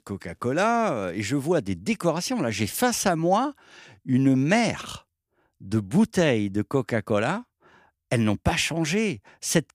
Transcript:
Coca-Cola et je vois des décorations. Là j'ai face à moi une mer de bouteilles de Coca-Cola. Elles n'ont pas changé. Cette